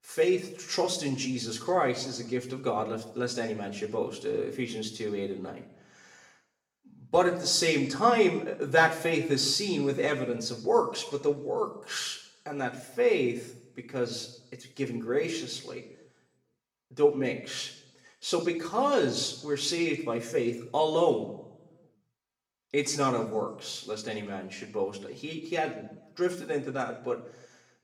faith trust in jesus christ is a gift of god lest any man should boast uh, ephesians 2 8 and 9 but at the same time that faith is seen with evidence of works but the works and that faith because it's given graciously don't mix so because we're saved by faith alone it's not of works lest any man should boast he he hadn't drifted into that but